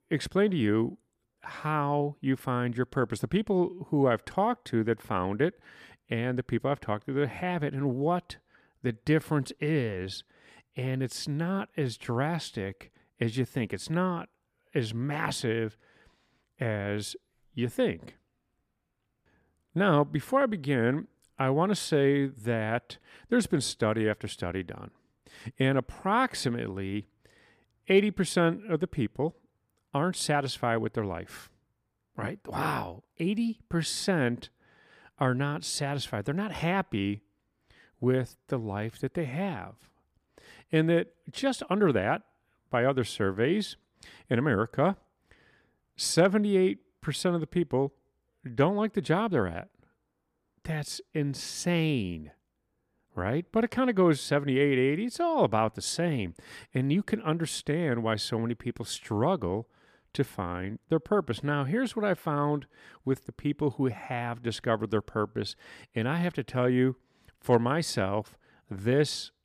explain to you how you find your purpose. The people who I've talked to that found it, and the people I've talked to that have it, and what the difference is. And it's not as drastic as you think, it's not as massive. As you think. Now, before I begin, I want to say that there's been study after study done, and approximately 80% of the people aren't satisfied with their life, right? Wow! 80% are not satisfied. They're not happy with the life that they have. And that just under that, by other surveys in America, 78% of the people don't like the job they're at. That's insane, right? But it kind of goes 78, 80. It's all about the same. And you can understand why so many people struggle to find their purpose. Now, here's what I found with the people who have discovered their purpose. And I have to tell you, for myself, this